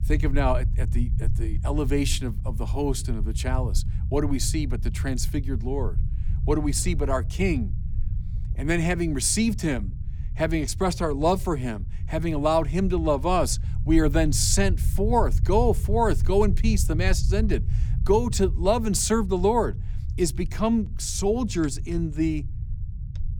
think of now at, at, the, at the elevation of, of the host and of the chalice what do we see but the transfigured lord what do we see but our king and then having received him having expressed our love for him having allowed him to love us we are then sent forth go forth go in peace the mass is ended go to love and serve the lord is become soldiers in the